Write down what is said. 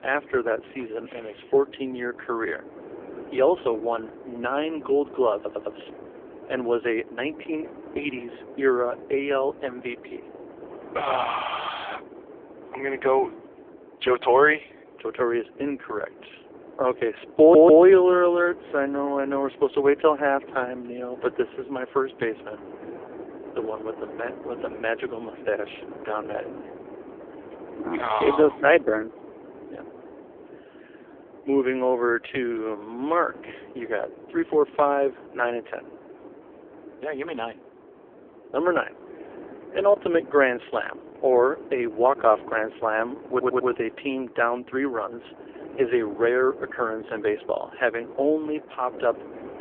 after that season in his fourteen year career he also won nine gold gloves. And was a 1980s era AL MVP. Uh, I'm gonna go Joe Torre. Joe Torre is incorrect. Okay, spoiler alerts. I know, I know, we're supposed to wait till halftime, Neil, but this is my first baseman, the one with the ma- with the magical mustache, Don Mattingly. Oh, Shave oh. those sideburns. Yep. Yeah. Moving over to Mark. You got three, four, five, nine, and ten. Yeah, give me nine. Number nine. An ultimate grand slam or a walk-off grand slam with a team down three runs is a rare occurrence in baseball, having only popped up